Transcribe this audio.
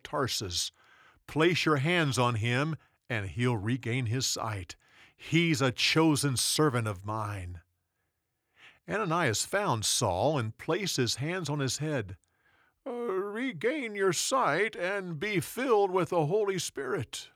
Tarsus. Place your hands on him, and he'll regain his sight. He's a chosen servant of mine. Ananias found Saul and placed his hands on his head. Uh, regain your sight and be filled with the Holy Spirit.